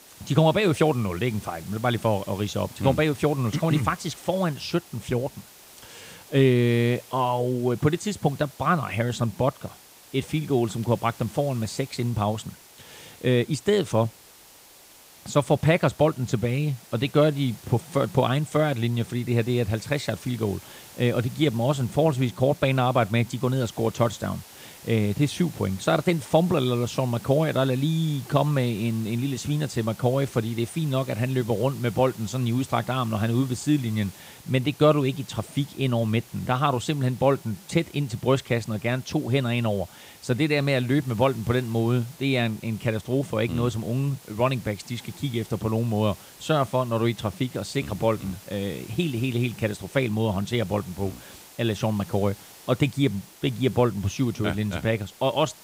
De kommer bagud 14-0. Det er ikke en fejl, men det er bare lige for at, at rise op. De kommer mm. bagud 14-0. Så kommer mm. de faktisk foran 17-14. Øh, og på det tidspunkt, der brænder Harrison Bodker, et filegål, som kunne have bragt dem foran med 6 inden pausen. Øh, I stedet for. Så får Packers bolden tilbage, og det gør de på, før, på egen 40 linje, fordi det her det er et 50 shot field goal. Øh, og det giver dem også en forholdsvis kort bane at arbejde med, at de går ned og scorer touchdown. Øh, det er syv point. Så er der den fumble, eller er som der lader lige komme med en, en, lille sviner til McCoy, fordi det er fint nok, at han løber rundt med bolden sådan i udstrakt arm, når han er ude ved sidelinjen. Men det gør du ikke i trafik ind over midten. Der har du simpelthen bolden tæt ind til brystkassen og gerne to hænder ind over. Så det der med at løbe med bolden på den måde, det er en, en katastrofe, og ikke mm. noget som unge running backs, de skal kigge efter på nogle måder. Sørg for, når du er i trafik, og sikre bolden. Mm, mm. Æh, helt helt, helt katastrofal måde at håndtere bolden på, mm. eller Sean McCoy. Og det giver, det giver bolden på 27, Lindsay ja, ja. Packers. Og også